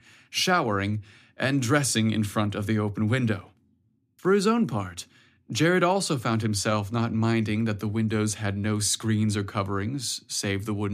showering, and dressing in front of the open window. For his own part, Jared also found himself not minding that the windows had no screens or coverings, save the